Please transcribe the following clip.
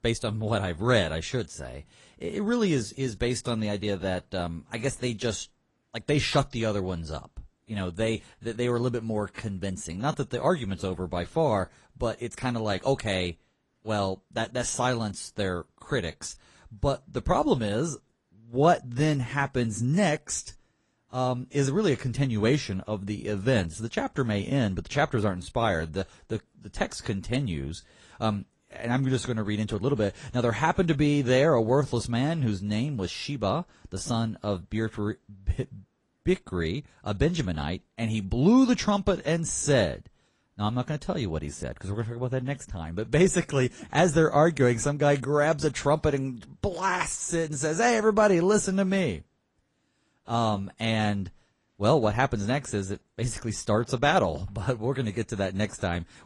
based on what I've read, I should say it really is is based on the idea that um, I guess they just like they shut the other ones up. You know, they they were a little bit more convincing. Not that the argument's over by far, but it's kind of like, okay, well, that that silenced their critics. But the problem is, what then happens next um, is really a continuation of the events. The chapter may end, but the chapters aren't inspired. The the, the text continues. Um, and I'm just going to read into it a little bit. Now, there happened to be there a worthless man whose name was Sheba, the son of Beatrice. Bickery, a Benjaminite, and he blew the trumpet and said Now I'm not going to tell you what he said, because we're gonna talk about that next time, but basically as they're arguing, some guy grabs a trumpet and blasts it and says, Hey everybody, listen to me. Um and well, what happens next is it basically starts a battle, but we're going to get to that next time.